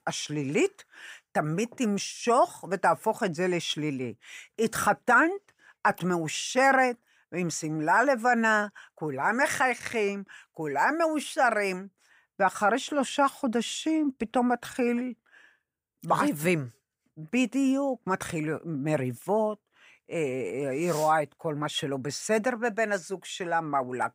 השלילית, תמיד תמשוך ותהפוך את זה לשלילי. התחתנת, את מאושרת, עם שמלה לבנה, כולם מחייכים, כולם מאושרים, ואחרי שלושה חודשים פתאום מתחיל... מריבים. בדיוק, מתחיל מריבות. היא רואה את כל מה שלא בסדר בבן הזוג שלה, מה הוא